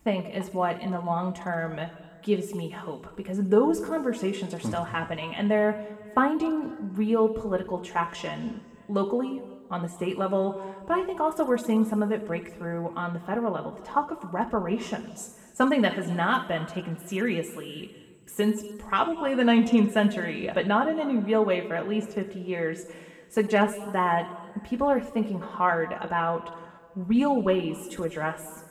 think is what, in the long term, gives me hope because those conversations are mm. still happening and they're finding real political traction locally. On the state level, but I think also we're seeing some of it break through on the federal level. The talk of reparations, something that has not been taken seriously since probably the 19th century, but not in any real way for at least 50 years, suggests that people are thinking hard about real ways to address